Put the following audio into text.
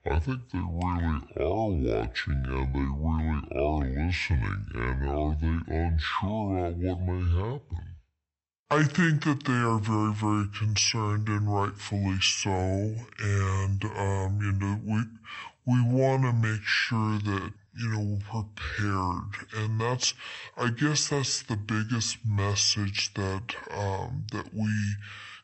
I think they really are watching and they really are listening. And are they unsure about what may happen? I think that they are very, very concerned, and rightfully so. And um, you know, we we want to make sure that you know we're prepared. And that's, I guess, that's the biggest message that um, that we